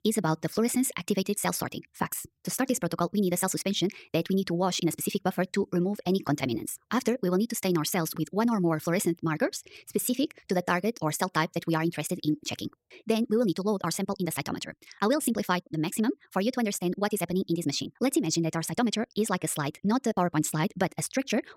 is about the fluorescence-activated cell sorting (FACS). To start this protocol, we need a cell suspension that we need to wash in a specific buffer to remove any contaminants. After, we will need to stain our cells with one or more fluorescent markers specific to the target or cell type that we are interested in checking. Then we will need to load our sample in the cytometer. I will simplify the maximum for you to understand what is happening in this machine. Let's imagine that our cytometer is like a slide, not a PowerPoint slide, but a structure